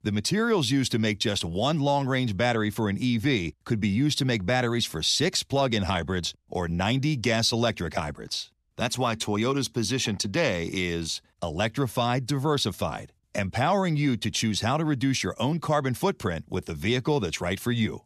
The materials used to make just one long range battery for an EV could be used to make batteries for six plug in hybrids or 90 gas electric hybrids. That's why Toyota's position today is electrified, diversified, empowering you to choose how to reduce your own carbon footprint with the vehicle that's right for you